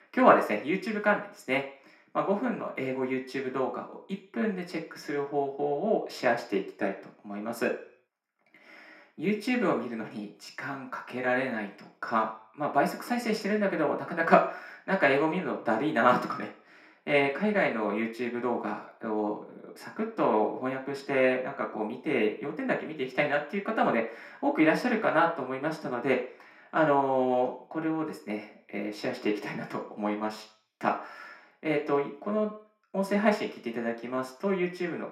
今日はですね、YouTube 関連ですね。5分の英語 YouTube 動画を1分でチェックする方法をシェアしていきたいと思います。YouTube を見るのに時間かけられないとか、倍速再生してるんだけど、なかなかなんか英語見るのだるいなとかね、海外の YouTube 動画をサクッと翻訳して、なんかこう見て、要点だけ見ていきたいなっていう方もね、多くいらっしゃるかなと思いましたので、あのー、これをですね、えー、シェアしていきたいなと思いました、えーと。この音声配信聞いていただきますと、YouTube の